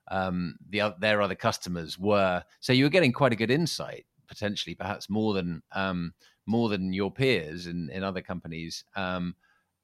um, the, their other customers were. So you were getting quite a good insight potentially perhaps more than um, more than your peers in, in other companies um,